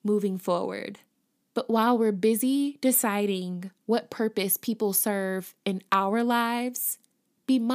moving forward. But while we're busy deciding what purpose people serve in our lives, be